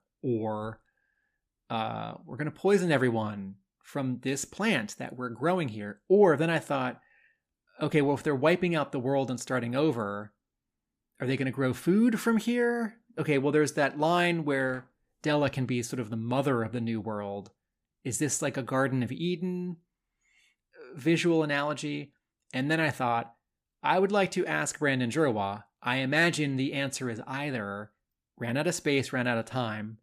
or uh, we're going to poison everyone from this plant that we're growing here or then i thought okay well if they're wiping out the world and starting over are they going to grow food from here okay well there's that line where della can be sort of the mother of the new world is this like a garden of eden visual analogy and then i thought i would like to ask brandon jurawa I imagine the answer is either ran out of space, ran out of time,